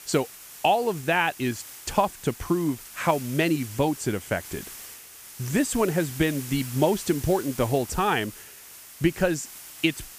So, all of that is tough to prove how many votes it affected. This one has been the most important the whole time because it's